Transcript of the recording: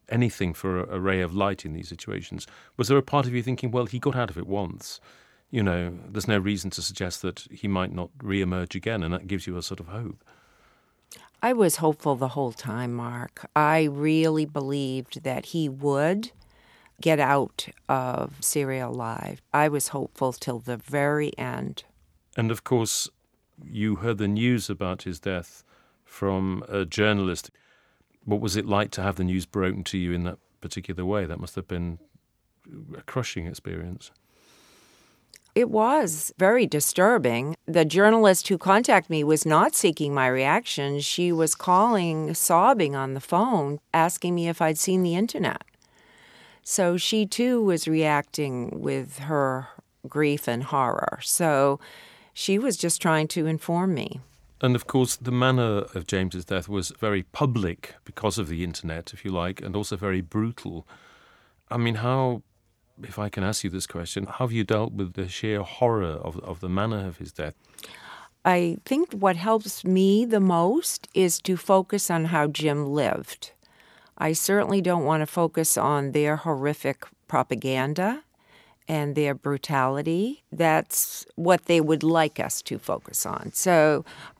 anything for a ray of light in these situations was there a part of you thinking well he got out of it once you know there's no reason to suggest that he might not reemerge again, and that gives you a sort of hope. I was hopeful the whole time, Mark. I really believed that he would get out of Syria alive. I was hopeful till the very end and of course, you heard the news about his death from a journalist. What was it like to have the news broken to you in that particular way? That must have been a crushing experience. It was very disturbing. The journalist who contacted me was not seeking my reaction. She was calling, sobbing on the phone, asking me if I'd seen the internet. So she too was reacting with her grief and horror. So she was just trying to inform me. And of course the manner of James's death was very public because of the internet, if you like, and also very brutal. I mean how if I can ask you this question, how have you dealt with the sheer horror of, of the manner of his death? I think what helps me the most is to focus on how Jim lived. I certainly don't want to focus on their horrific propaganda. And their brutality, that's what they would like us to focus on. So